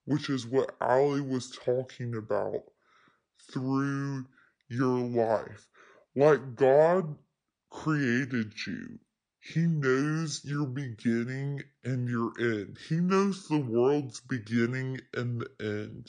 which is what Allie was talking about, through your life. Like God created you, He knows your beginning and your end. He knows the world's beginning and the end.